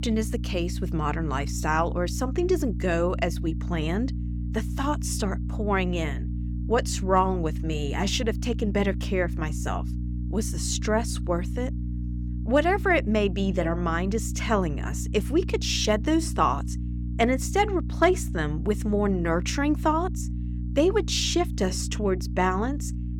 is the case with modern lifestyle, or something doesn't go as we planned, the thoughts start pouring in. What's wrong with me? I should have taken better care of myself. Was the stress worth it? Whatever it may be that our mind is telling us, if we could shed those thoughts and instead replace them with more nurturing thoughts, they would shift us towards balance